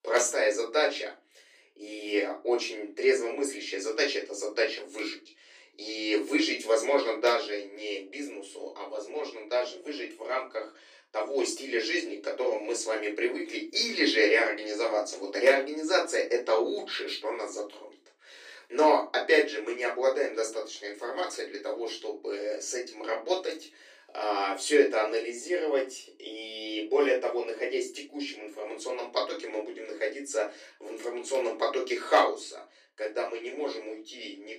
простая задача. И очень трезвомыслящая задача ⁇ это задача выжить. И выжить, возможно, даже не бизнесу, а возможно, даже выжить в рамках того стиля жизни, к которому мы с вами привыкли, или же реорганизоваться. Вот реорганизация ⁇ это лучшее, что нас затронет. Но, опять же, мы не обладаем достаточной информацией для того, чтобы с этим работать. Все это анализировать. И более того, находясь в текущем информационном потоке, мы будем находиться в информационном потоке хаоса, когда мы не можем уйти